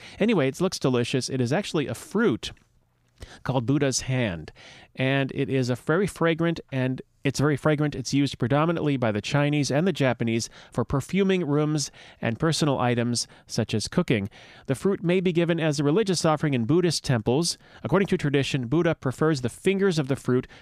anyway it looks delicious it is actually a fruit called buddha's hand and it is a very fragrant and it's very fragrant. It's used predominantly by the Chinese and the Japanese for perfuming rooms and personal items such as cooking. The fruit may be given as a religious offering in Buddhist temples. According to tradition, Buddha prefers the fingers of the fruit